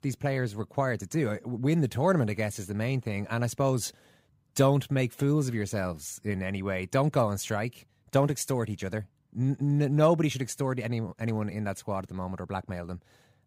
these players required to do? Win the tournament, I guess, is the main thing. And I suppose don't make fools of yourselves in any way. Don't go and strike. Don't extort each other. Nobody should extort anyone in that squad at the moment or blackmail them.